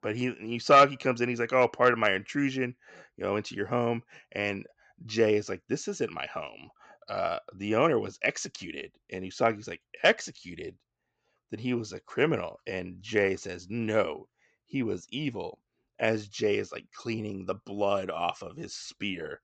But he, Usagi comes in, he's like, Oh, part of my intrusion, you know, into your home. And Jay is like, This isn't my home. Uh, the owner was executed, and Usagi's like executed that he was a criminal. And Jay says, "No, he was evil." As Jay is like cleaning the blood off of his spear,